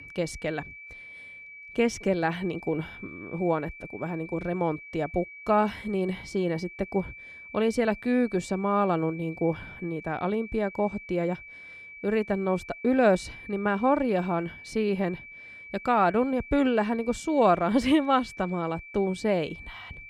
keskellä, keskellä niin kuin huonetta, kun vähän niin kuin remonttia pukkaa. Niin siinä sitten, kun olin siellä kyykyssä maalannut niin niitä alimpia kohtia ja yritän nousta ylös, niin mä horjahan siihen ja kaadun ja pyllähän niin kuin suoraan siihen vastamaalattuun seinään.